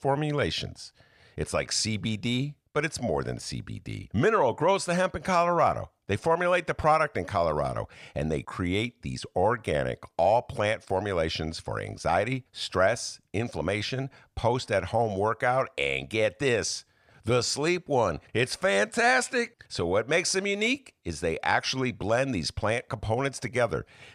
formulations. It's like CBD, but it's more than CBD. Mineral grows the hemp in Colorado. They formulate the product in Colorado and they create these organic, all plant formulations for anxiety, stress, inflammation, post at home workout, and get this. The sleep one. It's fantastic. So, what makes them unique is they actually blend these plant components together.